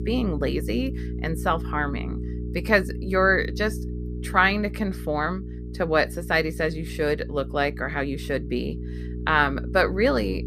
being lazy and self harming because you're just trying to conform to what society says you should look like or how you should be. Um, but really,